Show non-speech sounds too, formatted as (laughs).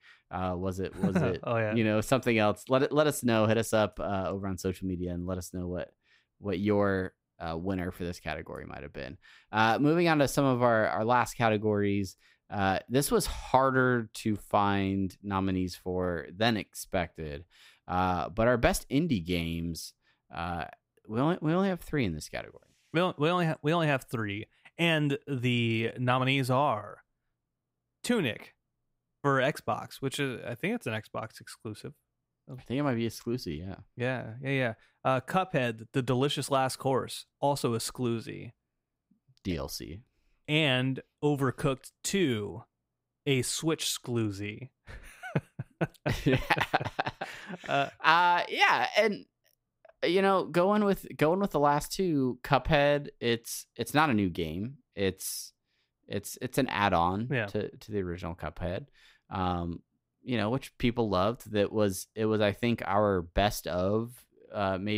was it was it (laughs) oh, yeah. you know, something else? Let let us know. Hit us up uh, over on social media and let us know what what your uh winner for this category might have been. Uh moving on to some of our, our last categories. Uh this was harder to find nominees for than expected. Uh but our best indie games, uh we only we only have three in this category. We only have, we only have three, and the nominees are Tunic for Xbox, which is, I think it's an Xbox exclusive. I think it might be a exclusive. Yeah. Yeah, yeah, yeah. Uh, Cuphead: The Delicious Last Course, also a exclusy. DLC. And Overcooked Two, a Switch (laughs) yeah. Uh, uh Yeah. Yeah, and. You know, going with going with the last two, Cuphead, it's it's not a new game. It's it's it's an add on yeah. to, to the original Cuphead. Um, you know, which people loved. That was it was, I think, our best of uh